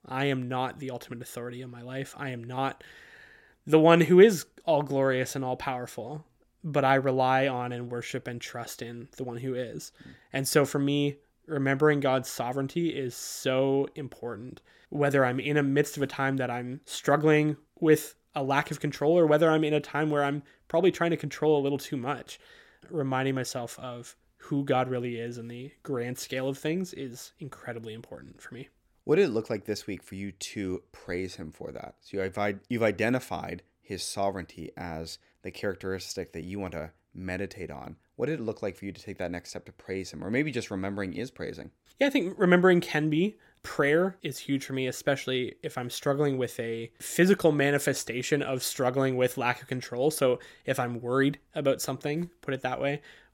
I am not the ultimate authority in my life. I am not the one who is all glorious and all powerful, but I rely on and worship and trust in the one who is. And so, for me, remembering god's sovereignty is so important whether i'm in a midst of a time that i'm struggling with a lack of control or whether i'm in a time where i'm probably trying to control a little too much reminding myself of who god really is and the grand scale of things is incredibly important for me what did it look like this week for you to praise him for that so you've identified his sovereignty as the characteristic that you want to meditate on what did it look like for you to take that next step to praise him or maybe just remembering is praising yeah i think remembering can be prayer is huge for me especially if i'm struggling with a physical manifestation of struggling with lack of control so if i'm worried about something put it that way